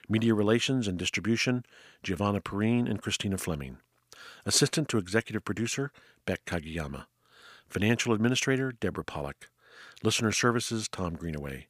Media Relations and Distribution, Giovanna Perine and Christina Fleming. Assistant to Executive Producer Beck Kagiyama. Financial Administrator Deborah Pollock. Listener Services Tom Greenaway.